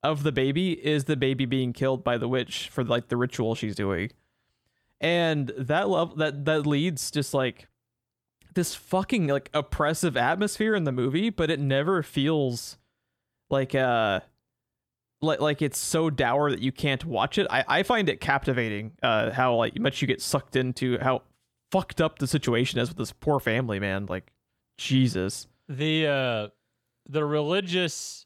of the baby is the baby being killed by the witch for like the ritual she's doing and that love that that leads just like this fucking like oppressive atmosphere in the movie but it never feels like uh like like it's so dour that you can't watch it i i find it captivating uh how like much you get sucked into how fucked up the situation as with this poor family man like jesus the uh the religious